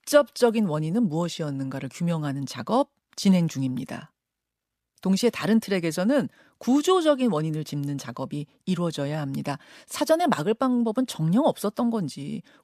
원인은 무엇이었는가를 규명하는 작업 진행 중입니다. 동시에 다른 트랙에서는 구조적인 원인을 짚는 작업이 이루어져야 합니다. 사전에 막을 방법은 정녕 없었던 건지